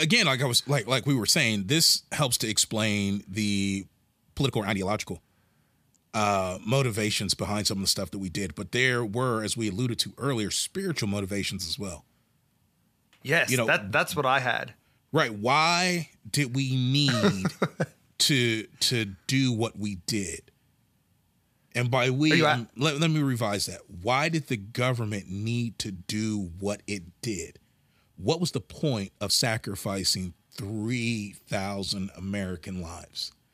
again, like I was like like we were saying, this helps to explain the political or ideological uh, motivations behind some of the stuff that we did, but there were as we alluded to earlier, spiritual motivations as well. Yes, you know, that that's what I had. Right, why did we need To, to do what we did. And by we, let, let me revise that. Why did the government need to do what it did? What was the point of sacrificing 3,000 American lives